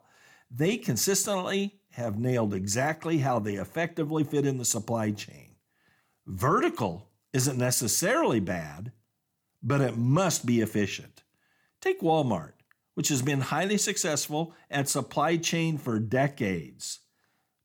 They consistently have nailed exactly how they effectively fit in the supply chain. Vertical isn't necessarily bad, but it must be efficient. Take Walmart, which has been highly successful at supply chain for decades.